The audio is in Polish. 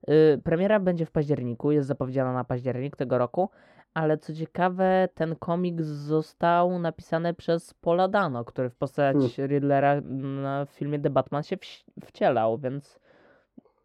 Premiera będzie w październiku, jest zapowiedziana na październik tego roku, ale co ciekawe ten komiks został napisany przez Poladano, który w postaci hmm. Riddlera w filmie The Batman się wcielał, więc